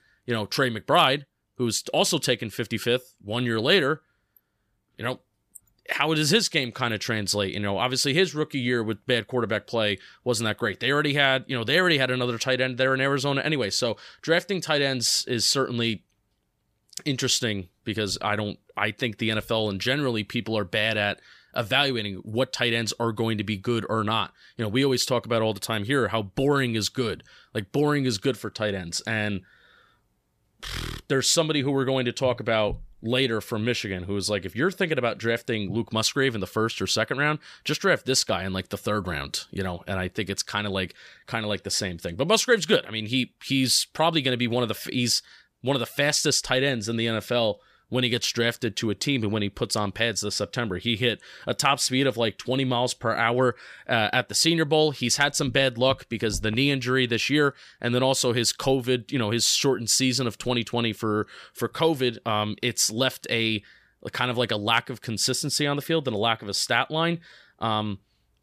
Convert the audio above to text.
you know Trey McBride who's also taken fifty fifth one year later, you know. How does his game kind of translate? You know, obviously his rookie year with bad quarterback play wasn't that great. They already had, you know, they already had another tight end there in Arizona anyway. So drafting tight ends is certainly interesting because I don't, I think the NFL and generally people are bad at evaluating what tight ends are going to be good or not. You know, we always talk about all the time here how boring is good. Like boring is good for tight ends. And there's somebody who we're going to talk about later from Michigan who was like if you're thinking about drafting Luke Musgrave in the first or second round, just draft this guy in like the third round you know and I think it's kind of like kind of like the same thing but Musgrave's good I mean he he's probably going to be one of the he's one of the fastest tight ends in the NFL. When he gets drafted to a team and when he puts on pads this September, he hit a top speed of like 20 miles per hour uh, at the Senior Bowl. He's had some bad luck because the knee injury this year, and then also his COVID—you know—his shortened season of 2020 for for COVID—it's um, left a, a kind of like a lack of consistency on the field and a lack of a stat line. Um,